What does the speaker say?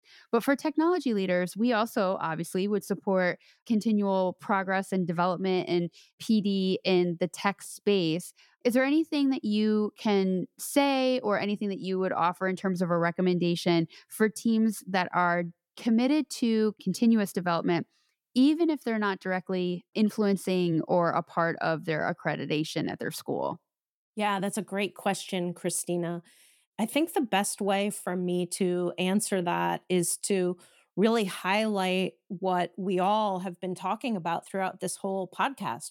But for technology leaders, we also obviously would support continual progress and development and PD in the tech space. Is there anything that you can say or anything that you would offer in terms of a recommendation for teams that are committed to continuous development? Even if they're not directly influencing or a part of their accreditation at their school? Yeah, that's a great question, Christina. I think the best way for me to answer that is to really highlight what we all have been talking about throughout this whole